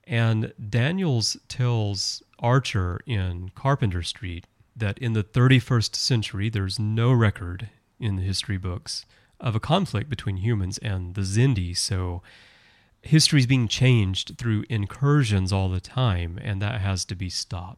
and daniel's tells archer in carpenter street that in the 31st century there's no record in the history books of a conflict between humans and the zindi so history is being changed through incursions all the time and that has to be